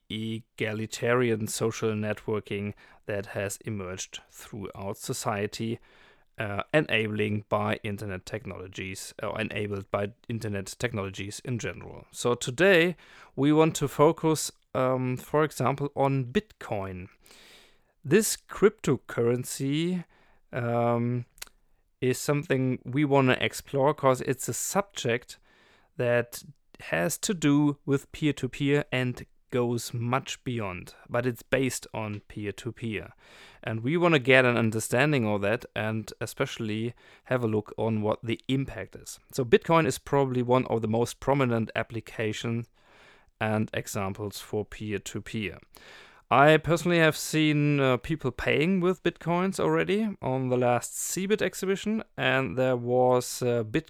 egalitarian social networking that has emerged throughout society, uh, enabling by internet technologies or enabled by internet technologies in general. So today we want to focus, um, for example, on Bitcoin, this cryptocurrency. Um, is something we want to explore because it's a subject that has to do with peer to peer and goes much beyond, but it's based on peer to peer. And we want to get an understanding of that and especially have a look on what the impact is. So, Bitcoin is probably one of the most prominent applications and examples for peer to peer. I personally have seen uh, people paying with bitcoins already on the last CBIT exhibition, and there was a